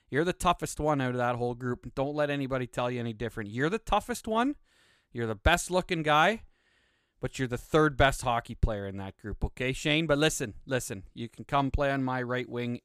You're the toughest one out of that whole group. And don't let anybody tell you any different. You're the toughest one. You're the best looking guy, but you're the third best hockey player in that group, okay, Shane? But listen, listen, you can come play on my right wing